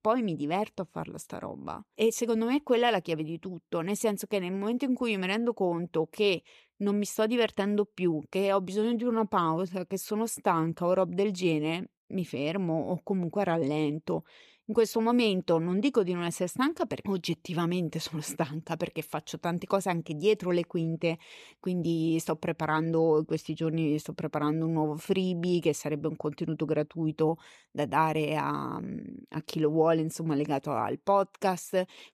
poi mi diverto a farla, sta roba. E secondo me quella è la chiave di tutto: nel senso che nel momento in cui io mi rendo conto che non mi sto divertendo più, che ho bisogno di una pausa, che sono stanca o roba del genere. Mi fermo o comunque rallento in questo momento. Non dico di non essere stanca perché oggettivamente sono stanca perché faccio tante cose anche dietro le quinte. Quindi sto preparando in questi giorni, sto preparando un nuovo freebie che sarebbe un contenuto gratuito da dare a, a chi lo vuole, insomma, legato al podcast.